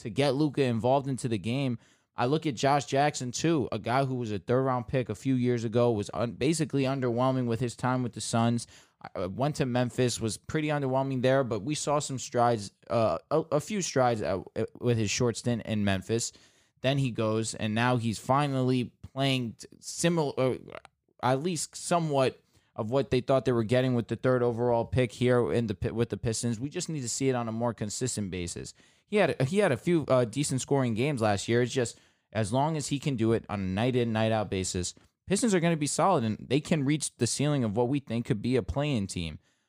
to get Luca involved into the game. I look at Josh Jackson, too, a guy who was a third round pick a few years ago, was un- basically underwhelming with his time with the Suns. I- went to Memphis, was pretty underwhelming there, but we saw some strides, uh, a-, a few strides uh, with his short stint in Memphis. Then he goes, and now he's finally playing similar uh, at least somewhat of what they thought they were getting with the third overall pick here in the with the Pistons. We just need to see it on a more consistent basis. He had a, he had a few uh, decent scoring games last year. It's just as long as he can do it on a night in night out basis, Pistons are going to be solid and they can reach the ceiling of what we think could be a playing team.